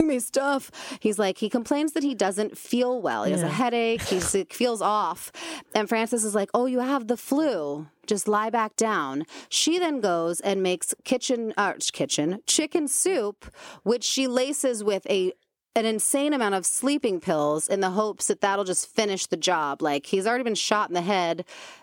me stuff. He's like he complains that he doesn't feel well. He yeah. has a headache, he's, he feels off. And Francis is like, "Oh, you have the flu. Just lie back down." She then goes and makes kitchen arch uh, kitchen chicken soup which she laces with a an insane amount of sleeping pills in the hopes that that'll just finish the job. Like he's already been shot in the head.